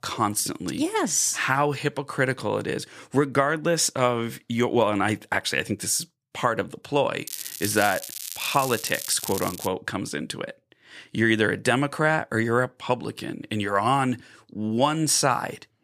constantly. Yes. How hypocritical it is, regardless of your, well, and I actually, I think this is part of the ploy is that politics, quote unquote, comes into it. You're either a Democrat or you're a Republican and you're on one side.